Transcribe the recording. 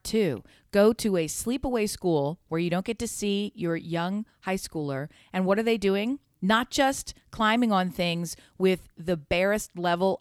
two. Go to a sleepaway school where you don't get to see your young high schooler. And what are they doing? Not just climbing on things with the barest level